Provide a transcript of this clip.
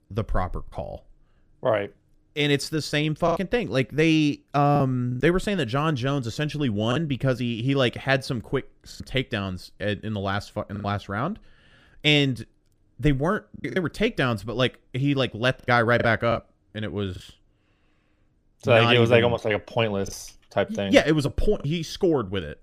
the proper call right and it's the same fucking thing. Like they, um, they were saying that John Jones essentially won because he he like had some quick some takedowns at, in the last fu- in the last round, and they weren't they, they were takedowns, but like he like let the guy right back up, and it was. So like it was even, like almost like a pointless type thing. Yeah, it was a point. He scored with it.